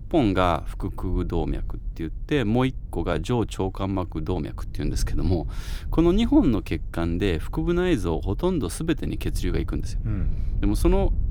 本が腹腹動脈って言ってもう1個が上腸間膜動脈っていうんですけどもこの2本の血管で腹部内臓ほとんど全てに血